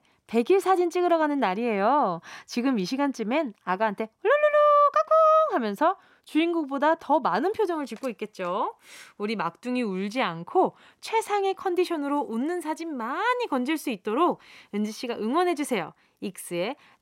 100일 사진 찍으러 가는 날이에요. 지금 이 시간쯤엔 아가한테 룰룰루 까꿍! 하면서 주인공보다 더 많은 표정을 짓고 있겠죠. 우리 막둥이 울지 않고 최상의 컨디션으로 웃는 사진 많이 건질 수 있도록 은지씨가 응원해주세요. 익스의